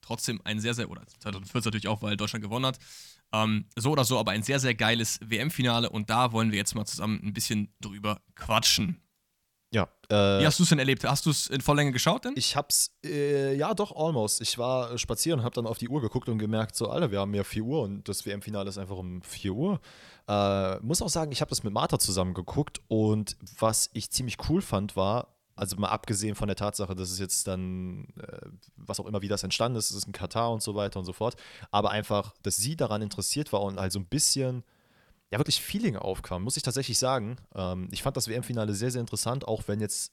trotzdem ein sehr, sehr, oder 2014 natürlich auch, weil Deutschland gewonnen hat, ähm, so oder so, aber ein sehr, sehr geiles WM-Finale und da wollen wir jetzt mal zusammen ein bisschen drüber quatschen. Ja. Äh, wie hast du es denn erlebt? Hast du es in Länge geschaut denn? Ich hab's äh, ja doch, almost. Ich war spazieren und habe dann auf die Uhr geguckt und gemerkt, so alle, wir haben ja 4 Uhr und das WM-Finale ist einfach um 4 Uhr. Äh, muss auch sagen, ich habe das mit Martha zusammen geguckt und was ich ziemlich cool fand war, also mal abgesehen von der Tatsache, dass es jetzt dann, äh, was auch immer, wie das entstanden ist, es ist ein Katar und so weiter und so fort, aber einfach, dass sie daran interessiert war und halt so ein bisschen ja wirklich Feeling aufkam, muss ich tatsächlich sagen. Ähm, ich fand das WM-Finale sehr, sehr interessant, auch wenn jetzt